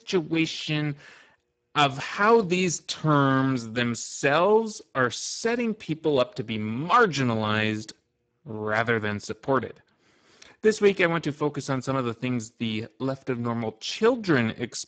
of how these terms themselves are setting people up to be marginalized rather than supported. This week I want to focus on some of the things the left of normal children